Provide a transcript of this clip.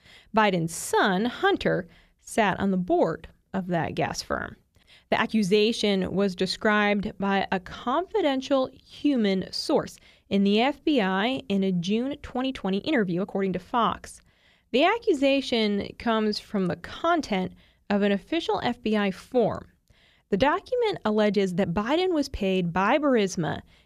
Biden's son, Hunter, sat on the board of that gas firm. The accusation was described by a confidential human source in the fbi in a june 2020 interview according to fox the accusation comes from the content of an official fbi form the document alleges that biden was paid by barisma